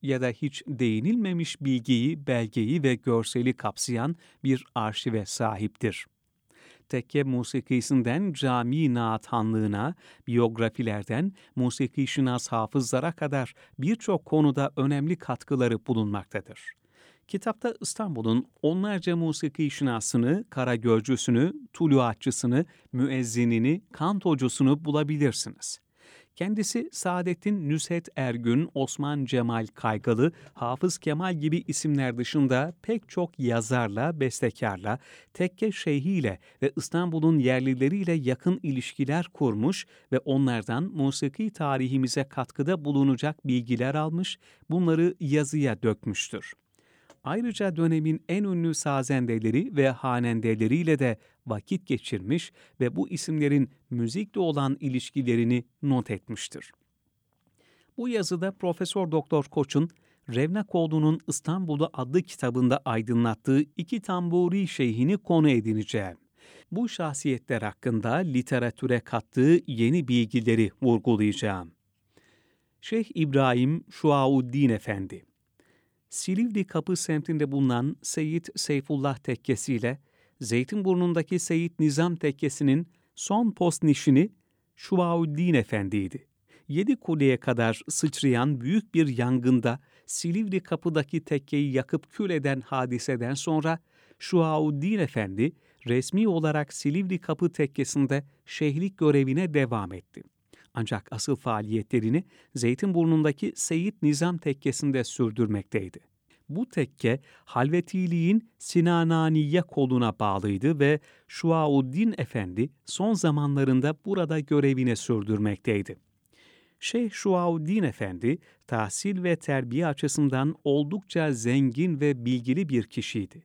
ya da hiç değinilmemiş bilgiyi, belgeyi ve görseli kapsayan bir arşive sahiptir. Tekke Musekisinden cami naathanlığına, biyografilerden Museki Şinas hafızlara kadar birçok konuda önemli katkıları bulunmaktadır. Kitapta İstanbul'un onlarca müzik işinasını, kara tuluatçısını, müezzinini, kantocusunu bulabilirsiniz. Kendisi Saadettin Nüset Ergün, Osman Cemal Kaygalı, Hafız Kemal gibi isimler dışında pek çok yazarla, bestekarla, tekke şeyhiyle ve İstanbul'un yerlileriyle yakın ilişkiler kurmuş ve onlardan musiki tarihimize katkıda bulunacak bilgiler almış, bunları yazıya dökmüştür ayrıca dönemin en ünlü sazendeleri ve hanendeleriyle de vakit geçirmiş ve bu isimlerin müzikle olan ilişkilerini not etmiştir. Bu yazıda Profesör Doktor Koç'un Revnakoğlu'nun İstanbul'u adlı kitabında aydınlattığı iki tamburi şeyhini konu edineceğim. Bu şahsiyetler hakkında literatüre kattığı yeni bilgileri vurgulayacağım. Şeyh İbrahim Şuauddin Efendi Silivri Kapı semtinde bulunan Seyit Seyfullah Tekkesi ile Zeytinburnu'ndaki Seyit Nizam Tekkesi'nin son post nişini Şuvaüddin Efendi idi. Yedi kuleye kadar sıçrayan büyük bir yangında Silivri Kapı'daki tekkeyi yakıp kül eden hadiseden sonra Şuhauddin Efendi resmi olarak Silivri Kapı Tekkesi'nde şehlik görevine devam etti. Ancak asıl faaliyetlerini Zeytinburnu'ndaki Seyit Nizam Tekkesi'nde sürdürmekteydi. Bu tekke Halvetiliğin Sinananiye koluna bağlıydı ve Şuauddin Efendi son zamanlarında burada görevine sürdürmekteydi. Şeyh Şuauddin Efendi tahsil ve terbiye açısından oldukça zengin ve bilgili bir kişiydi.